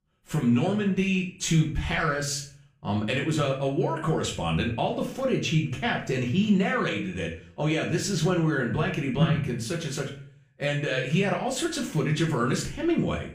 from Normandy to Paris. Um, and it was a, a war correspondent. All the footage he'd kept, and he narrated it. Oh, yeah, this is when we were in blankety blank hmm. and such and such. And uh, he had all sorts of footage of Ernest Hemingway,